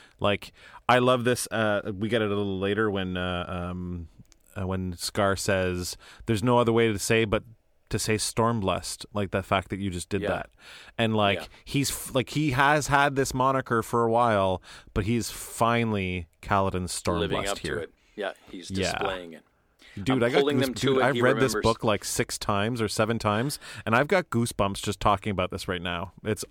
Like I love this. Uh, we get it a little later when uh, um, uh, when Scar says, "There's no other way to say but to say Stormblast. Like the fact that you just did yeah. that, and like yeah. he's f- like he has had this moniker for a while, but he's finally Kaladin Stormblast here. To it. Yeah, he's displaying yeah. it. Dude, I got. Them to Dude, it, I've read remembers. this book like six times or seven times, and I've got goosebumps just talking about this right now. It's